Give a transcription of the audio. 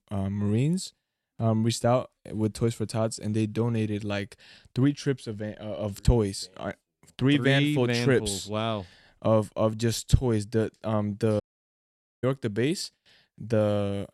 uh, Marines um, reached out with Toys for Tots, and they donated like three trips of uh, of three toys. Three, Three van full trips wow. of, of just toys The um, the, York, the base, the